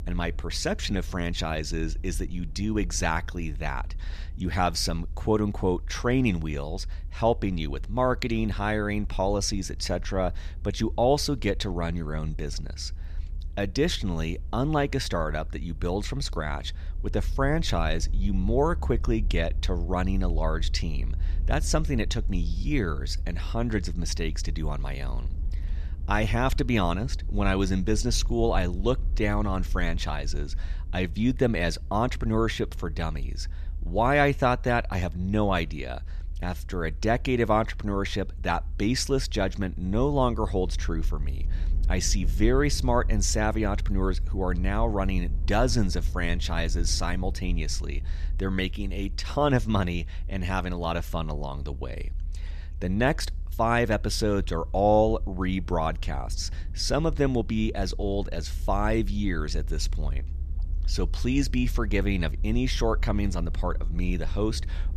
and my perception of franchises is that you do exactly that. You have some quote unquote training wheels helping you with marketing, hiring, policies, etc., but you also get to run your own business. Additionally, unlike a startup that you build from scratch, with a franchise you more quickly get to running a large team. That's something that took me years and hundreds of mistakes to do on my own. I have to be honest. When I was in business school, I looked down on franchises. I viewed them as entrepreneurship for dummies. Why I thought that, I have no idea. After a decade of entrepreneurship, that baseless judgment no longer holds true for me. I see very smart and savvy entrepreneurs who are now running dozens of franchises simultaneously. They're making a ton of money and having a lot of fun along the way. The next Five episodes are all rebroadcasts. Some of them will be as old as five years at this point. So please be forgiving of any shortcomings on the part of me, the host,